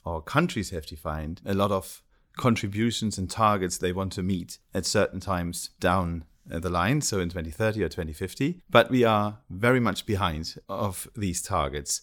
or countries have defined, a lot of contributions and targets they want to meet at certain times down the line so in 2030 or 2050 but we are very much behind of these targets